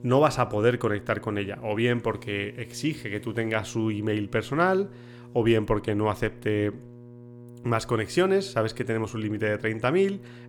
no vas a poder conectar con ella, o bien porque exige que tú tengas su email personal, o bien porque no acepte más conexiones, sabes que tenemos un límite de